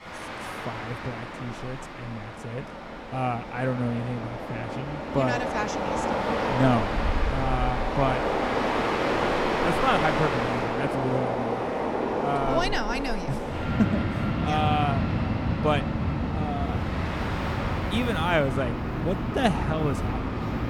five black T-shirts and that's it. Uh, I don't know anything about fashion. But You're not a fashionista, right? No, uh, but. Uh that's not hyperbole either. That's literally my wardrobe. Um, oh, I know, I know you. uh yeah. but uh even I was like, what the hell is happening?